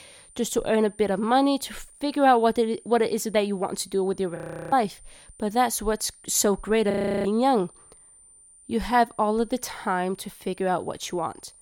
just to earn a bit of money to figure out what it is that you want to do with the rest life. But that's what's so great about being young. You have all of the time to figure out what you want.